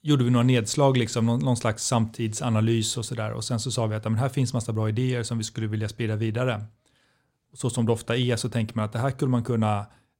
gjorde vi några nedslag, liksom, någon, någon slags samtidsanalys och så där. Och sen så sa vi att här finns massa bra idéer som vi skulle vilja sprida vidare. Och så som det ofta är så tänker man att det här kan man kunna,